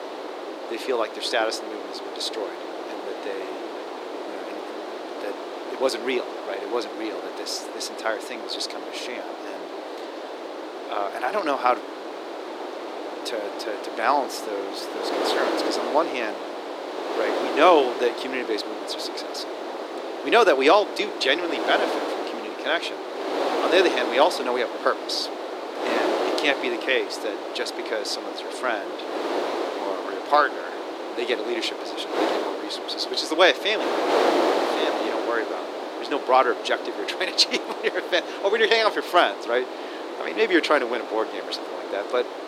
they feel like their status in the movement has been destroyed. And that they, you know, and, and that it wasn't real, right? It wasn't real that this, this entire thing was just kind of a sham. And, uh, and I don't know how to, to, to, to balance those, those concerns. Because on the one hand, right, we know that community based movements are successful, we know that we all do genuinely benefit from community connection. On the other hand, we also know we have a purpose. And it can't be the case that just because someone's your friend or, or your partner, they get a leadership position, or they get more resources, which is the way a family might operate. When you're in a family, you don't worry about. There's no broader objective you're trying to achieve when you're a family, or when you're hanging out with your friends, right? I mean, maybe you're trying to win a board game or something like that, but